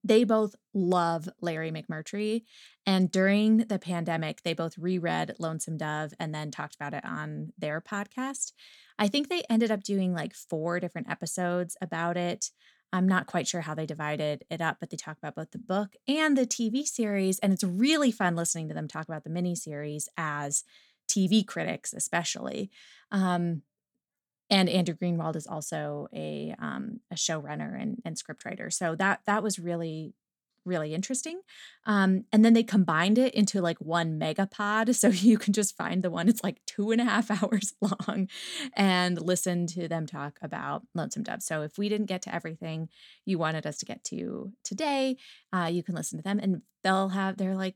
they both love Larry McMurtry and during the pandemic they both reread Lonesome Dove and then talked about it on their podcast. I think they ended up doing like four different episodes about it. I'm not quite sure how they divided it up, but they talk about both the book and the TV series and it's really fun listening to them talk about the miniseries as TV critics especially. Um and Andrew Greenwald is also a, um, a showrunner and, and scriptwriter, so that that was really really interesting. Um, and then they combined it into like one megapod, so you can just find the one. It's like two and a half hours long, and listen to them talk about Lonesome Dove. So if we didn't get to everything you wanted us to get to today, uh, you can listen to them, and they'll have. they